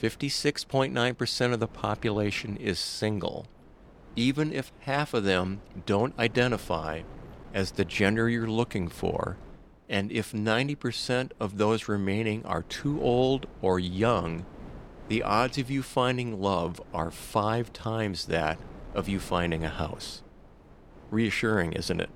56.9% of the population is single, even if half of them don't identify as the gender you're looking for. And if 90% of those remaining are too old or young, the odds of you finding love are five times that of you finding a house. Reassuring, isn't it?